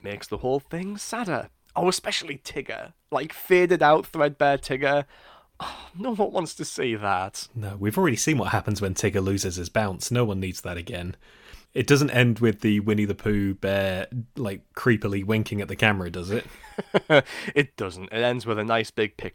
it makes the whole thing sadder. Oh, especially Tigger, like faded-out, threadbare Tigger. Oh, no one wants to see that. No, we've already seen what happens when Tigger loses his bounce. No one needs that again. It doesn't end with the Winnie the Pooh bear like creepily winking at the camera, does it? it doesn't. It ends with a nice big